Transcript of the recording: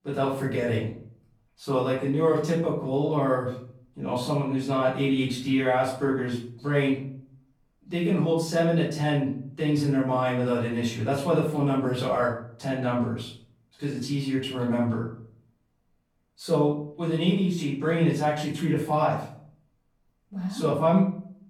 without forgetting. So like a neurotypical or, you know, someone who's not ADHD or Asperger's brain, they can hold seven to 10 things in their mind without an issue. That's why the phone numbers are 10 numbers because it's easier to remember. So with an ADHD brain, it's actually three to five. Wow. So if I'm